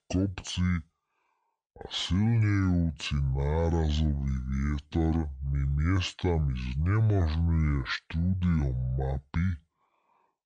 kopci a silnejúci nárazový vietor mi miestami znemožňuje štúdium mapy,